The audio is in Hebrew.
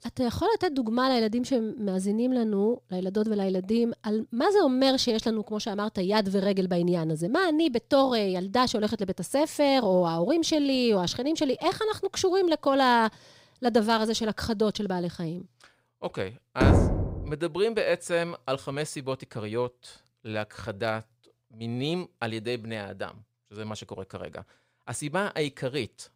אתה יכול לתת דוגמה לילדים שמאזינים לנו, לילדות ולילדים, על מה זה אומר שיש לנו, כמו שאמרת, יד ורגל בעניין הזה? מה אני בתור ילדה שהולכת לבית הספר, או ההורים שלי, או השכנים שלי, איך אנחנו קשורים לכל ה... לדבר הזה של הכחדות של בעלי חיים? אוקיי, okay, אז מדברים בעצם על חמש סיבות עיקריות להכחדת מינים על ידי בני האדם, שזה מה שקורה כרגע. הסיבה העיקרית,